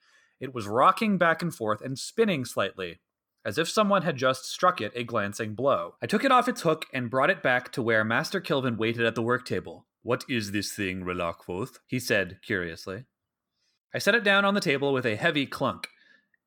It was rocking back and forth and spinning slightly. As if someone had just struck it a glancing blow. I took it off its hook and brought it back to where Master Kilvin waited at the work table. What is this thing, Ralakfoth? he said curiously. I set it down on the table with a heavy clunk.